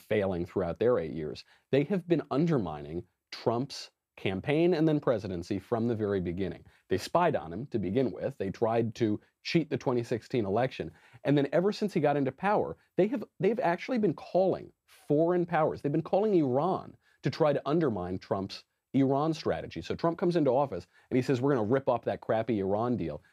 failing throughout their eight years. They have been undermining Trump's campaign and then presidency from the very beginning. They spied on him to begin with. They tried to cheat the 2016 election. And then ever since he got into power, they have they've actually been calling foreign powers. They've been calling Iran to try to undermine Trump's Iran strategy. So Trump comes into office and he says we're going to rip up that crappy Iran deal